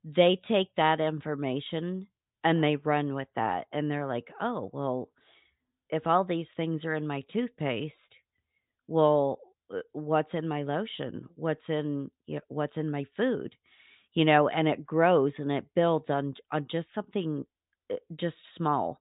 they take that information and they run with that and they're like oh well if all these things are in my toothpaste well what's in my lotion what's in you know, what's in my food you know and it grows and it builds on on just something just small